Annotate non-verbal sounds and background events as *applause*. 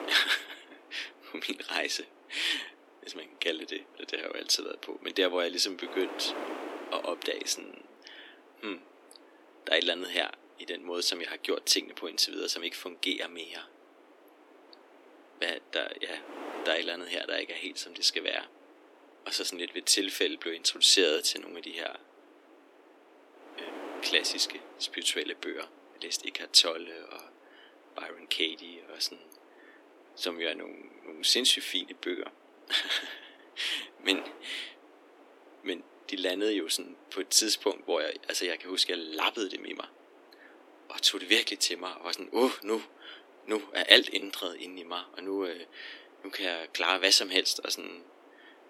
på min rejse, hvis man kan kalde det det, det har jeg jo altid været på. Men der, hvor jeg ligesom begyndt at opdage sådan, hmm, der er et eller andet her, i den måde, som jeg har gjort tingene på indtil videre, som ikke fungerer mere. Hvad der, ja, der er et eller andet her Der ikke er helt som det skal være Og så sådan lidt ved tilfælde Blev jeg introduceret til nogle af de her øh, Klassiske spirituelle bøger Jeg læste Eckhart Tolle Og Byron Katie Og sådan Som jo er nogle, nogle sindssygt fine bøger *laughs* Men Men de landede jo sådan På et tidspunkt hvor jeg Altså jeg kan huske jeg lappede dem i mig Og tog det virkelig til mig Og var sådan uh nu nu er alt ændret inde i mig, og nu, øh, nu kan jeg klare hvad som helst, og sådan,